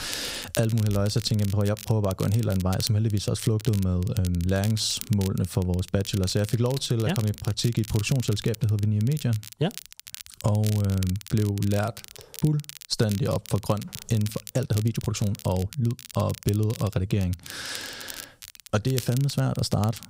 alt muligt løg, så tænkte jeg, at jeg prøver bare at gå en helt anden vej, som heldigvis også flugtede med øhm, læringsmålene for vores bachelor. Så jeg fik lov til at ja. komme i praktik i et produktionsselskab, der hedder Vinia Media, ja. og øhm, blev lært fuldstændig op for grøn inden for alt, der hedder videoproduktion og lyd og billede og redigering. Og det er fandme svært at starte